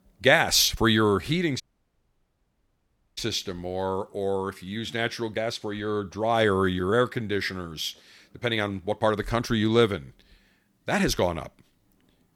gas for your heating system or or if you use natural gas for your dryer or your air conditioners, depending on what part of the country you live in that has gone up.